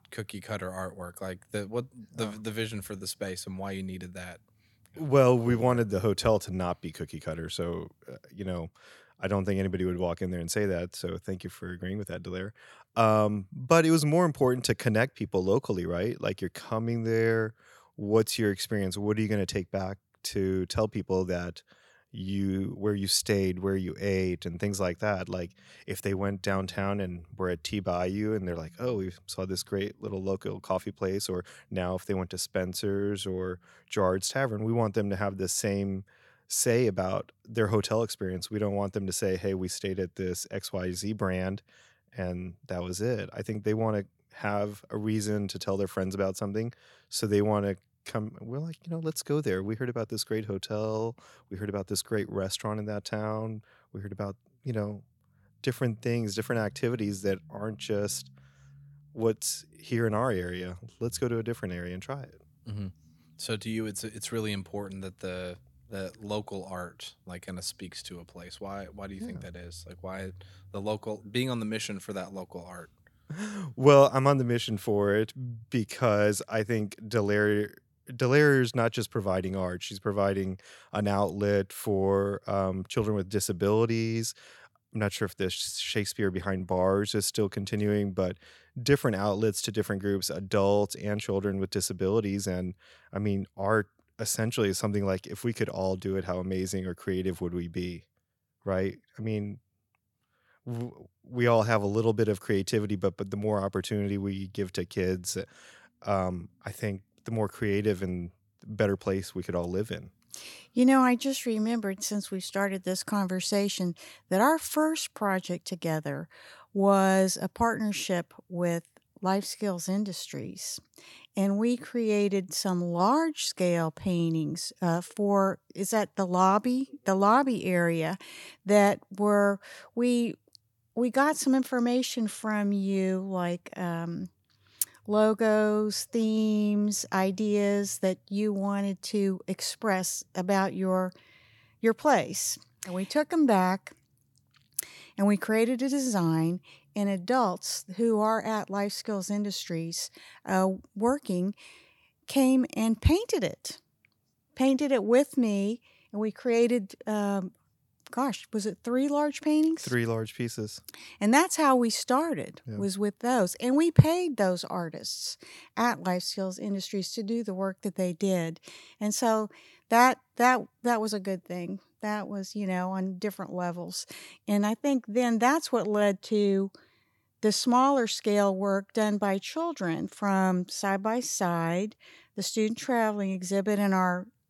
cookie cutter artwork. Like the what the oh. the vision for the space and why you needed that. Well, we wanted the hotel to not be cookie cutter. So, uh, you know, I don't think anybody would walk in there and say that. So, thank you for agreeing with that, Delaire. Um, but it was more important to connect people locally, right? Like you're coming there What's your experience? What are you going to take back to tell people that you, where you stayed, where you ate, and things like that? Like if they went downtown and were at T Bayou and they're like, oh, we saw this great little local coffee place, or now if they went to Spencer's or Jard's Tavern, we want them to have the same say about their hotel experience. We don't want them to say, hey, we stayed at this XYZ brand and that was it. I think they want to have a reason to tell their friends about something. So they want to. Come, we're like, you know, let's go there. We heard about this great hotel. We heard about this great restaurant in that town. We heard about, you know, different things, different activities that aren't just what's here in our area. Let's go to a different area and try it. Mm-hmm. So, to you, it's it's really important that the, the local art, like, kind of speaks to a place. Why Why do you yeah. think that is? Like, why the local being on the mission for that local art? Well, I'm on the mission for it because I think Delirium. Delair is not just providing art she's providing an outlet for um, children with disabilities. I'm not sure if this Shakespeare behind bars is still continuing but different outlets to different groups, adults and children with disabilities and I mean art essentially is something like if we could all do it, how amazing or creative would we be right I mean we all have a little bit of creativity but but the more opportunity we give to kids, um, I think, the more creative and better place we could all live in you know i just remembered since we started this conversation that our first project together was a partnership with life skills industries and we created some large scale paintings uh, for is that the lobby the lobby area that were we we got some information from you like um, logos themes ideas that you wanted to express about your your place and we took them back and we created a design and adults who are at life skills industries uh, working came and painted it painted it with me and we created um gosh was it three large paintings three large pieces and that's how we started yep. was with those and we paid those artists at life skills industries to do the work that they did and so that that that was a good thing that was you know on different levels and i think then that's what led to the smaller scale work done by children from side by side the student traveling exhibit and our